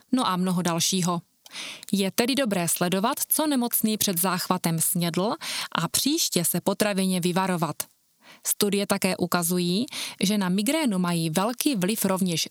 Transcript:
no a mnoho dalšího. Je tedy dobré sledovat, co nemocný před záchvatem snědl a příště se potravině vyvarovat. Studie také ukazují, že na migrénu mají velký vliv rovněž